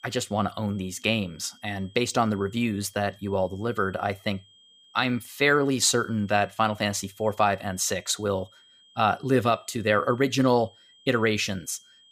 I just want to own these games. And based on the reviews that you all delivered, I think I'm fairly certain that Final Fantasy four, five, and six will uh, live up to their original iterations